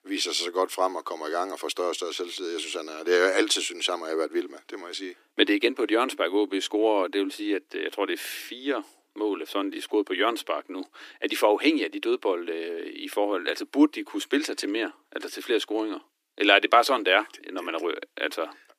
viser sig så godt frem og kommer i gang og får større og større selvtid. Jeg synes, han det er jo altid synes at jeg har været vild med, det må jeg sige. Men det er igen på et hjørnspark, vi scorer, og det vil sige, at jeg tror, det er fire mål, sådan de er på hjørnspark nu. Er de for afhængige af de dødbold i forhold? Altså burde de kunne spille sig til mere, altså til flere scoringer? Eller er det bare sådan, det er, når man er rød? Altså